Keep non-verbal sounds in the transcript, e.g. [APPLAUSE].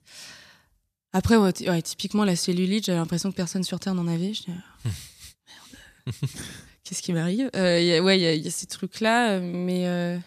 Après, ouais, t- ouais, typiquement, la cellulite, j'avais l'impression que personne sur Terre n'en avait. Dit, alors... [LAUGHS] Merde. Qu'est-ce qui m'arrive euh, Il ouais, y, y a ces trucs-là, mais.